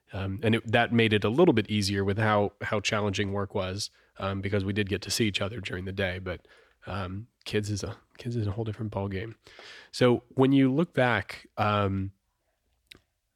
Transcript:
Um, and it, that made it a little bit easier with how, how challenging work was um, because we did get to see each other during the day. But um, kids is a kids is a whole different ballgame. So when you look back, um,